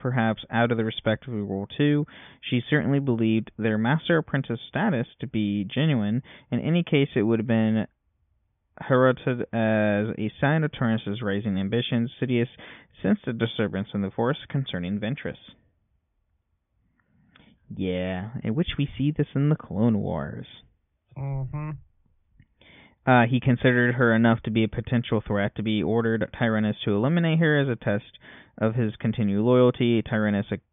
out of the respect of rule two. She certainly believed their master apprentice status to be genuine. In any case it would have been heralded as a sign of Tyrannus's rising ambitions, Sidious sensed a disturbance in the forest concerning Ventress. Yeah, in which we see this in the Clone Wars. Mm-hmm. Uh, he considered her enough to be a potential threat to be ordered Tyrannus to eliminate her as a test of his continued loyalty. Tyrannus uh, uh,